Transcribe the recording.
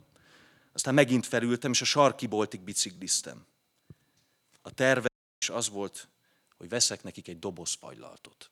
aztán megint felültem, és a sarki boltig bicikliztem. A tervem ugyanis az volt, hogy veszek nekik egy doboz fagylaltot.